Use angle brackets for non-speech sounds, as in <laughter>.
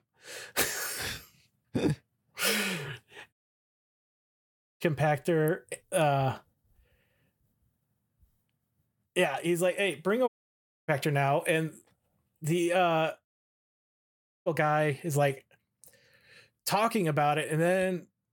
<laughs> compactor uh Yeah, he's like, "Hey, bring over compactor now." And the uh unintelligible guy is like talking about it, and then